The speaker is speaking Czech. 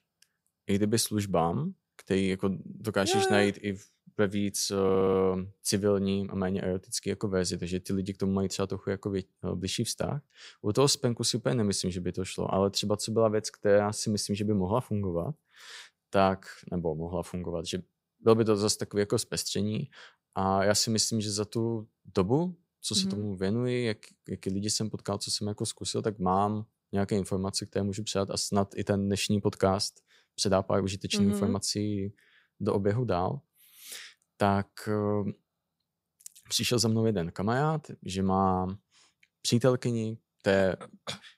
i kdyby službám, který jako dokážeš no, no. najít i ve víc civilním a méně erotický jako verzi, takže ty lidi k tomu mají třeba trochu jako blížší vztah. U toho spenku si úplně nemyslím, že by to šlo, ale třeba co byla věc, která si myslím, že by mohla fungovat, tak nebo mohla fungovat, že bylo by to zase takové jako zpestření a já si myslím, že za tu dobu, co se mm-hmm. tomu věnuji, jaké lidi jsem potkal, co jsem jako zkusil, tak mám nějaké informace, které můžu předat a snad i ten dnešní podcast předá pár užitečných mm-hmm. informací do oběhu dál. Tak přišel za mnou jeden kamarád, že má přítelkyni,